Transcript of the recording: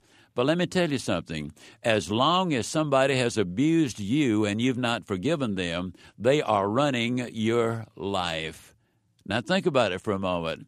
But let me tell you something. As long as somebody has abused you and you've not forgiven them, they are running your life. Now think about it for a moment.